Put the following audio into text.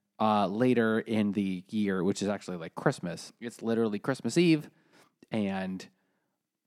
uh, later in the year, which is actually like Christmas, it's literally Christmas Eve, and